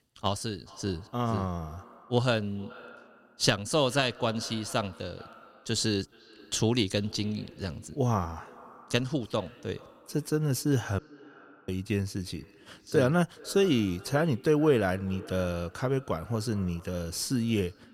、欸。哦，是是啊、哦，我很享受在关系上的就是处理跟经营这样子。哇。跟互动，对，这真的是很一件事情，对啊，对那所以，才让你对未来你的咖啡馆或是你的事业